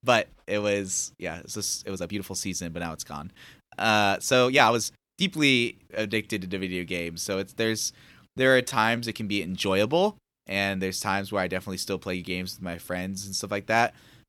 But it was yeah, it was just, it was a beautiful season but now it's gone. Uh so yeah, I was deeply addicted to the video games. So it's there's there are times it can be enjoyable and there's times where I definitely still play games with my friends and stuff like that,